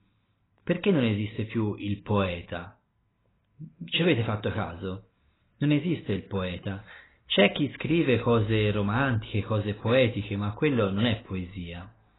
Perché non esiste più il poeta? Ci avete fatto caso? Non esiste il poeta. C'è chi scrive cose romantiche, cose poetiche, ma quello non è poesia.